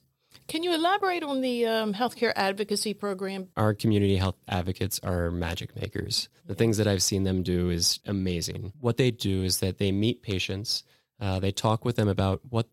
Can you elaborate on the um, healthcare advocacy program? Our community health advocates are magic makers. The yeah. things that I've seen them do is amazing. What they do is that they meet patients, uh, they talk with them about what